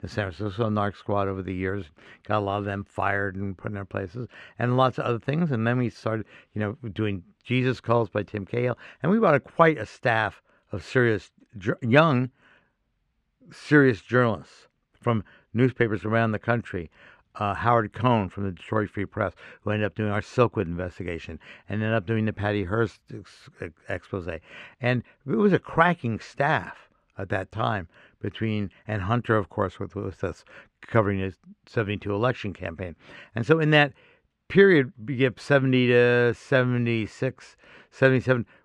san francisco narc squad over the years got a lot of them fired and put in their places and lots of other things and then we started you know doing jesus calls by tim cahill and we brought a, quite a staff of serious young serious journalists from newspapers around the country uh, Howard Cohn from the Detroit Free Press, who ended up doing our Silkwood investigation and ended up doing the Patty Hearst expose. And it was a cracking staff at that time between, and Hunter, of course, with, with us, covering his 72 election campaign. And so in that period, get 70 to 76, 77,